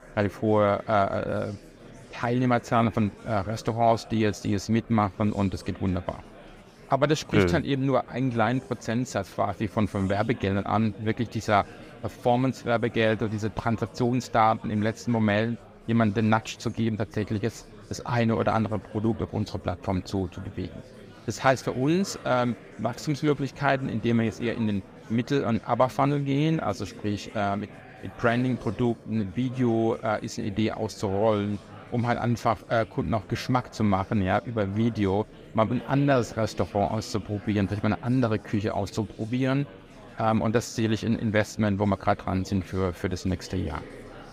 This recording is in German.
Weil hohe äh, äh, Teilnehmerzahlen von äh, Restaurants, die jetzt, die jetzt mitmachen und es geht wunderbar. Aber das spricht dann cool. halt eben nur einen kleinen Prozentsatz quasi von, von Werbegeldern an, wirklich dieser performance oder diese Transaktionsdaten im letzten Moment, jemandem den Nudge zu geben, tatsächlich ist, das eine oder andere Produkt auf unserer Plattform zu, zu bewegen. Das heißt für uns, ähm, Wachstumsmöglichkeiten, indem wir jetzt eher in den Mittel- und Aberfunnel gehen, also sprich äh, mit, mit Branding-Produkten, mit Video äh, ist eine Idee auszurollen, um halt einfach äh, Kunden auch Geschmack zu machen ja über Video, mal ein anderes Restaurant auszuprobieren, vielleicht mal eine andere Küche auszuprobieren ähm, und das ist ich in Investment, wo wir gerade dran sind für, für das nächste Jahr.